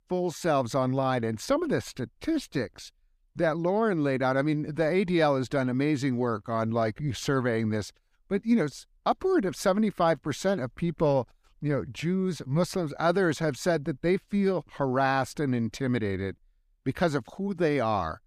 full selves online. And some of the statistics that Lauren laid out I mean, the ADL has done amazing work on like surveying this, but you know, it's upward of 75% of people. You know, Jews, Muslims, others have said that they feel harassed and intimidated because of who they are